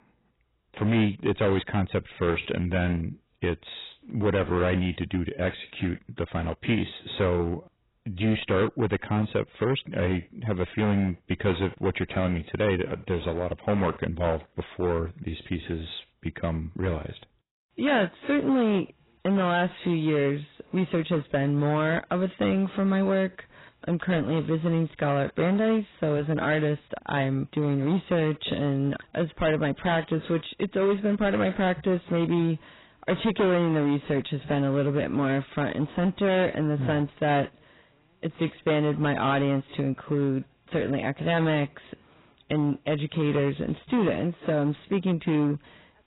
For me, it's always concept first, and then it's whatever I need to do to execute the final piece. So, do you start with a concept first? I have a feeling because of what you're telling me today that there's a lot of homework involved before these pieces become realized. Yeah, it's certainly in the last few years, research has been more of a thing for my work i'm currently a visiting scholar at brandeis so as an artist i'm doing research and as part of my practice which it's always been part of my practice maybe articulating the research has been a little bit more front and center in the mm. sense that it's expanded my audience to include certainly academics and educators and students so i'm speaking to